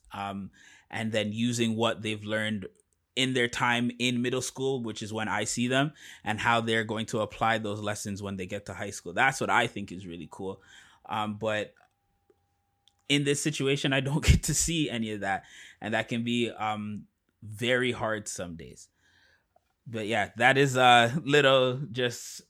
um, and then using what they've learned in their time in middle school, which is when I see them, and how they're going to apply those lessons when they get to high school. That's what I think is really cool. Um, but in this situation, I don't get to see any of that, and that can be um, very hard some days. But yeah, that is a little just